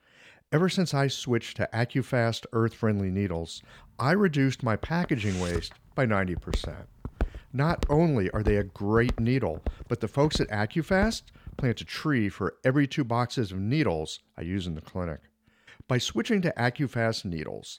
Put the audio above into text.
Ever since I switched to AccuFast earth friendly needles, I reduced my packaging waste by 90%. Not only are they a great needle, but the folks at AccuFast plant a tree for every two boxes of needles I use in the clinic. By switching to AccuFast needles,